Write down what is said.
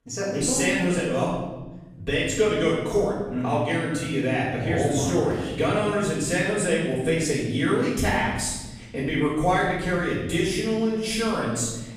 What? Is that legal? San Jose. Well,. They, it's going to go to court mm-hmm. I'll guarantee you that but here's oh the story gosh. gun owners in San Jose will face a yearly tax and be required to carry additional insurance